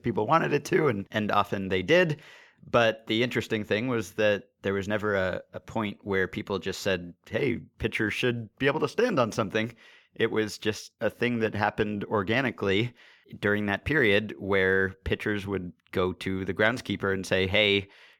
people wanted it to, and, and often they did. But the interesting thing was that there was never a, a point where people just said, hey, pitchers should be able to stand on something. It was just a thing that happened organically during that period where pitchers would go to the groundskeeper and say, hey,